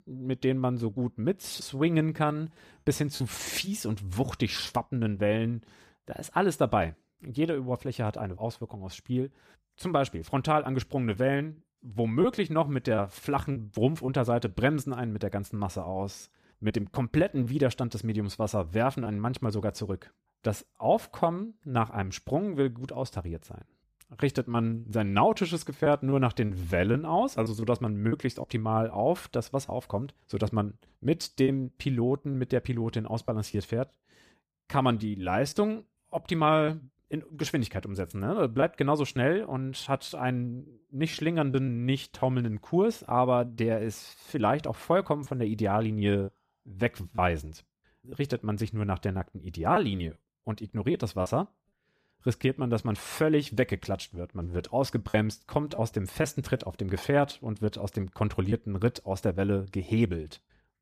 mit denen man so gut mitswingen kann, bis hin zu fies und wuchtig schwappenden Wellen. Da ist alles dabei. Jede Oberfläche hat eine Auswirkung aufs Spiel. Zum Beispiel frontal angesprungene Wellen, womöglich noch mit der flachen Rumpfunterseite bremsen einen mit der ganzen Masse aus mit dem kompletten widerstand des mediums wasser werfen einen manchmal sogar zurück das aufkommen nach einem sprung will gut austariert sein richtet man sein nautisches gefährt nur nach den wellen aus also so dass man möglichst optimal auf das Wasser aufkommt so dass man mit dem piloten mit der pilotin ausbalanciert fährt kann man die leistung optimal in geschwindigkeit umsetzen ne? bleibt genauso schnell und hat einen nicht schlingernden nicht taumelnden kurs aber der ist vielleicht auch vollkommen von der ideallinie Wegweisend. Richtet man sich nur nach der nackten Ideallinie und ignoriert das Wasser, riskiert man, dass man völlig weggeklatscht wird. Man wird ausgebremst, kommt aus dem festen Tritt auf dem Gefährt und wird aus dem kontrollierten Ritt aus der Welle gehebelt.